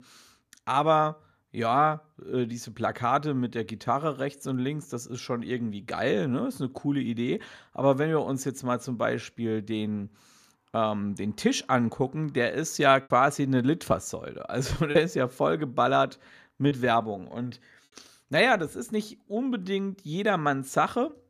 aber ja, diese Plakate mit der Gitarre rechts und links, das ist schon irgendwie geil. Das ne? ist eine coole Idee. Aber wenn wir uns jetzt mal zum Beispiel den, ähm, den Tisch angucken, der ist ja quasi eine Litfaßsäule. Also der ist ja voll geballert mit Werbung und naja, das ist nicht unbedingt jedermanns Sache.